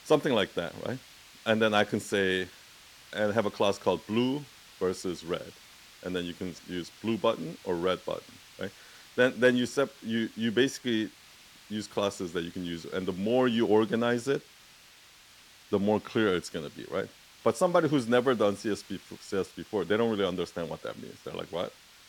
Something like that, right? And then I can say, and have a class called blue versus red. And then you can use blue button or red button, right? Then, then you, set, you, you basically use classes that you can use. And the more you organize it, the more clear it's gonna be, right? But somebody who's never done CS before, they don't really understand what that means. They're like, what?